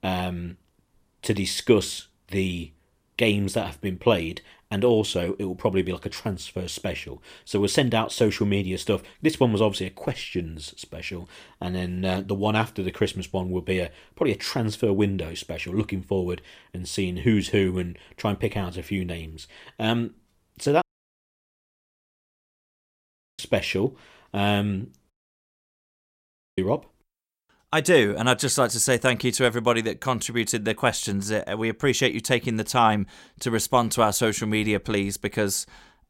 to discuss the games that have been played and also it will probably be like a transfer special so we'll send out social media stuff this one was obviously a questions special and then uh, the one after the christmas one will be a probably a transfer window special looking forward and seeing who's who and try and pick out a few names um so that's special um do rob I do. And I'd just like to say thank you to everybody that contributed their questions. We appreciate you taking the time to respond to our social media, please, because